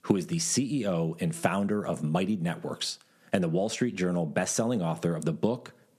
who is the CEO and founder of Mighty Networks and the Wall Street Journal best-selling author of the book